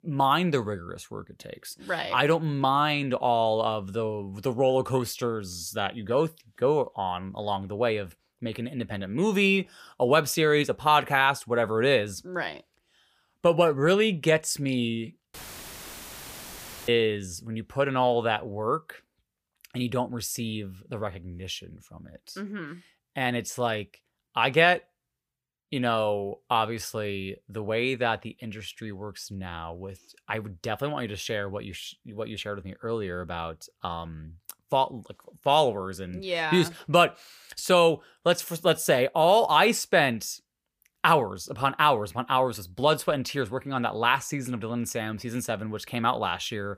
mind the rigorous work it takes. Right. I don't mind all of the the roller coasters that you go, go on along the way of making an independent movie, a web series, a podcast, whatever it is. Right. But what really gets me is when you put in all that work and you don't receive the recognition from it mm-hmm. and it's like i get you know obviously the way that the industry works now with i would definitely want you to share what you sh- what you shared with me earlier about um fo- like followers and yeah views. but so let's let's say all i spent Hours upon hours upon hours of blood, sweat, and tears, working on that last season of Dylan and Sam season seven, which came out last year.